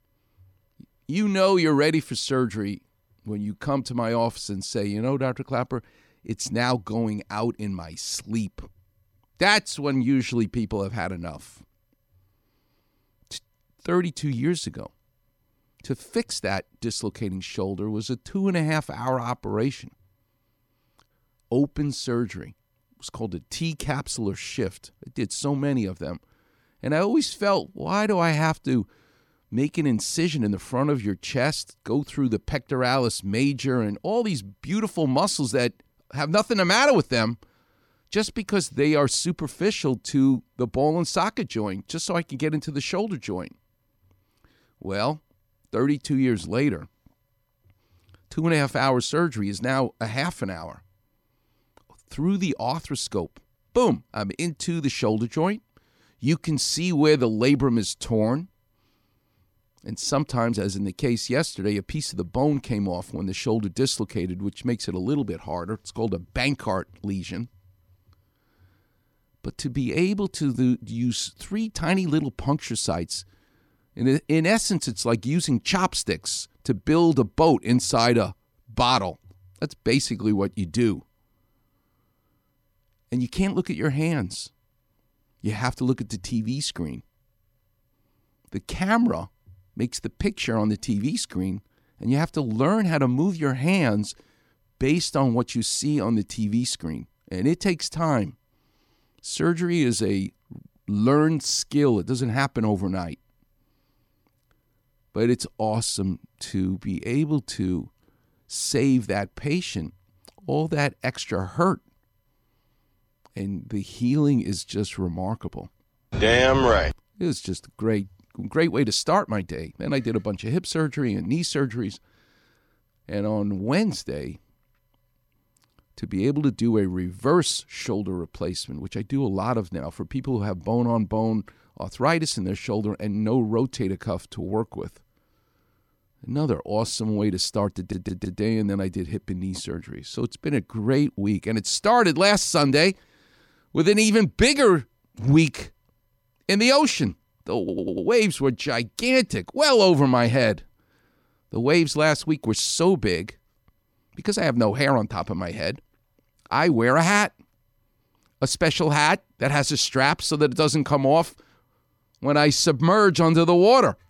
You know you're ready for surgery when you come to my office and say, "You know, Doctor Clapper, it's now going out in my sleep." That's when usually people have had enough. Thirty-two years ago, to fix that dislocating shoulder was a two and a half hour operation. Open surgery it was called a T capsular shift. I did so many of them. And I always felt, why do I have to make an incision in the front of your chest, go through the pectoralis major and all these beautiful muscles that have nothing to matter with them just because they are superficial to the ball and socket joint, just so I can get into the shoulder joint? Well, 32 years later, two and a half hour surgery is now a half an hour. Through the arthroscope, boom, I'm into the shoulder joint. You can see where the labrum is torn. And sometimes, as in the case yesterday, a piece of the bone came off when the shoulder dislocated, which makes it a little bit harder. It's called a Bankart lesion. But to be able to use three tiny little puncture sites, in essence, it's like using chopsticks to build a boat inside a bottle. That's basically what you do. And you can't look at your hands. You have to look at the TV screen. The camera makes the picture on the TV screen, and you have to learn how to move your hands based on what you see on the TV screen. And it takes time. Surgery is a learned skill, it doesn't happen overnight. But it's awesome to be able to save that patient all that extra hurt. And the healing is just remarkable. Damn right. It was just a great, great way to start my day. Then I did a bunch of hip surgery and knee surgeries. And on Wednesday, to be able to do a reverse shoulder replacement, which I do a lot of now for people who have bone on bone arthritis in their shoulder and no rotator cuff to work with, another awesome way to start the day. And then I did hip and knee surgery. So it's been a great week. And it started last Sunday. With an even bigger week in the ocean. The waves were gigantic, well over my head. The waves last week were so big because I have no hair on top of my head. I wear a hat, a special hat that has a strap so that it doesn't come off when I submerge under the water.